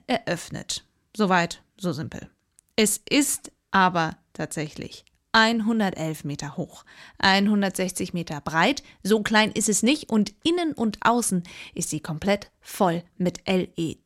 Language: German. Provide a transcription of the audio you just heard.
eröffnet. Soweit, so simpel. Es ist... Aber tatsächlich 111 Meter hoch, 160 Meter breit, so klein ist es nicht und innen und außen ist sie komplett voll mit